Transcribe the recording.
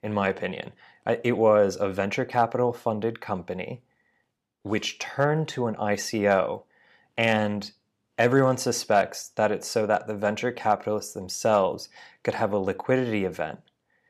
in my opinion it was a venture capital funded company which turned to an ico and everyone suspects that it's so that the venture capitalists themselves could have a liquidity event